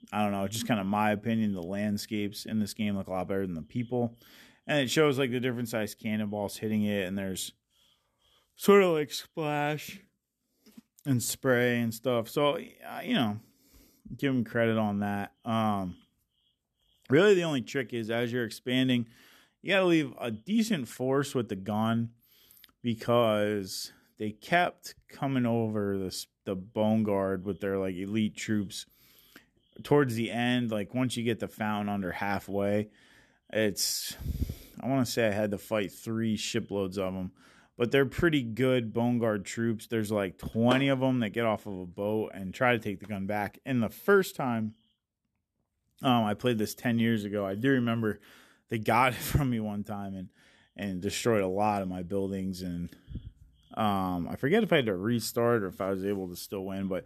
I don't know, just kind of my opinion, the landscapes in this game look a lot better than the people. And it shows like the different sized cannonballs hitting it, and there's sort of like splash and spray and stuff. So you know, give them credit on that. Um really the only trick is as you're expanding, you gotta leave a decent force with the gun. Because they kept coming over the the Bone Guard with their like elite troops. Towards the end, like once you get the found under halfway, it's I want to say I had to fight three shiploads of them. But they're pretty good Bone Guard troops. There's like twenty of them that get off of a boat and try to take the gun back. And the first time um, I played this ten years ago, I do remember they got it from me one time and and destroyed a lot of my buildings and um i forget if i had to restart or if i was able to still win but